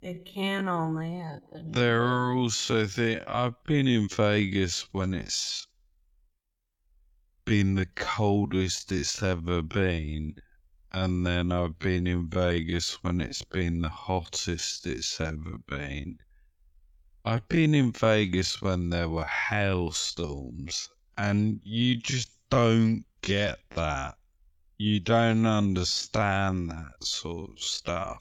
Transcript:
It can only happen. There are also things. I've been in Vegas when it's been the coldest it's ever been, and then I've been in Vegas when it's been the hottest it's ever been. I've been in Vegas when there were hailstorms, and you just don't get that. You don't understand that sort of